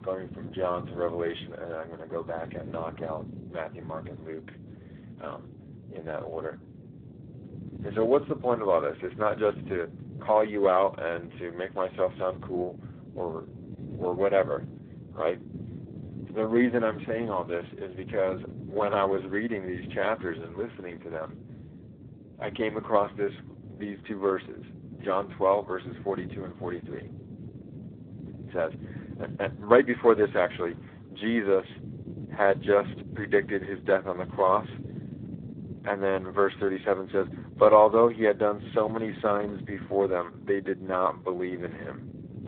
going from john to revelation and then i'm going to go back and knock out matthew mark and luke um, in that order and so what's the point of all this it's not just to call you out and to make myself sound cool or or whatever right the reason i'm saying all this is because when i was reading these chapters and listening to them i came across this these two verses john 12 verses 42 and 43 it says Right before this, actually, Jesus had just predicted his death on the cross. And then verse 37 says, But although he had done so many signs before them, they did not believe in him.